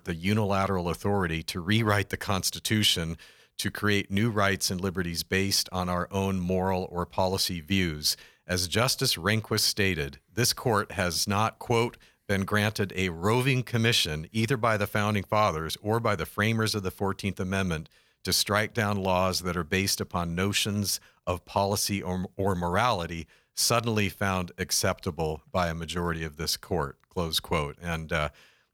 the unilateral authority to rewrite the Constitution to create new rights and liberties based on our own moral or policy views. As Justice Rehnquist stated, this court has not, quote, been granted a roving commission, either by the founding fathers or by the framers of the Fourteenth Amendment, to strike down laws that are based upon notions of policy or, or morality suddenly found acceptable by a majority of this court. Close quote. And